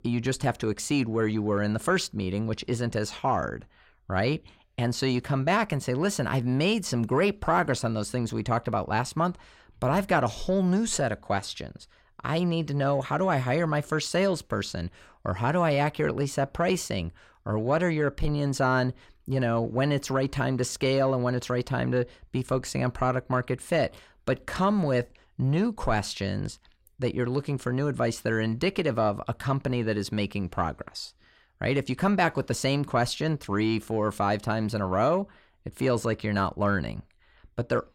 you just have to exceed where you were in the first meeting, which isn't as hard, right? And so you come back and say, listen, I've made some great progress on those things we talked about last month, but I've got a whole new set of questions. I need to know how do I hire my first salesperson or how do I accurately set pricing? Or what are your opinions on, you know, when it's right time to scale and when it's right time to be focusing on product market fit. But come with new questions that you're looking for new advice that are indicative of a company that is making progress. Right? If you come back with the same question three, four, five times in a row, it feels like you're not learning but they're